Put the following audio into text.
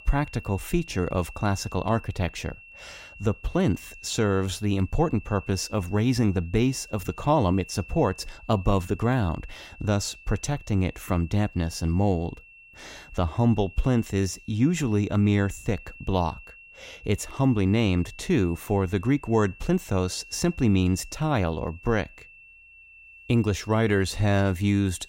practical feature of classical architecture. The plinth serves the important purpose of raising the base of the column it supports above the ground, thus protecting it from dampness and mold. The humble plinth is usually a mere thick block it's humbly named too for the greek word plinthos simply means tile or brick english writers have used